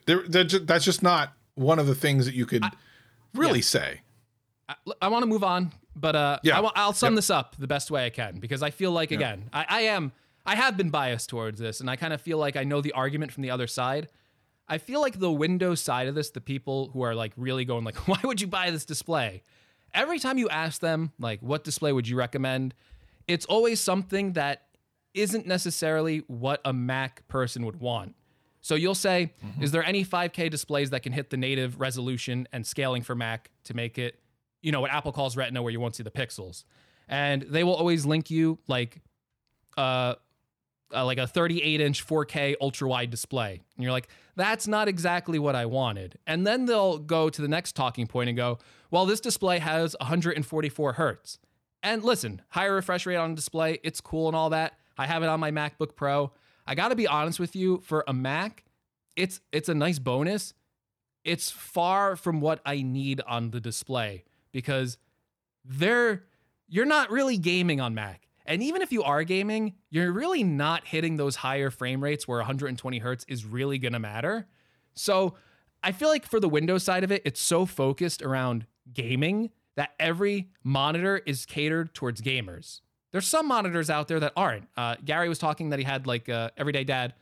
they're, they're just, that's just not one of the things that you could I, really yeah. say i, I want to move on but uh, yeah. I wa- i'll sum yep. this up the best way i can because i feel like yeah. again I, I am i have been biased towards this and i kind of feel like i know the argument from the other side i feel like the window side of this the people who are like really going like why would you buy this display Every time you ask them, like, what display would you recommend? It's always something that isn't necessarily what a Mac person would want. So you'll say, mm-hmm. is there any 5K displays that can hit the native resolution and scaling for Mac to make it, you know, what Apple calls retina, where you won't see the pixels? And they will always link you, like, uh, uh, like a 38 inch 4k ultra wide display and you're like that's not exactly what i wanted and then they'll go to the next talking point and go well this display has 144 hertz and listen higher refresh rate on display it's cool and all that i have it on my macbook pro i gotta be honest with you for a mac it's it's a nice bonus it's far from what i need on the display because you're not really gaming on mac and even if you are gaming you're really not hitting those higher frame rates where 120 hertz is really going to matter so i feel like for the windows side of it it's so focused around gaming that every monitor is catered towards gamers there's some monitors out there that aren't uh, gary was talking that he had like a uh, everyday dad